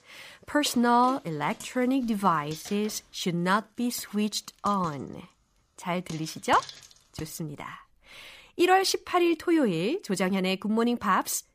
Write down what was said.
Personal electronic devices should not be switched on 잘 들리시죠? 좋습니다 1월 18일 토요일 조정현의 Good Morning Pops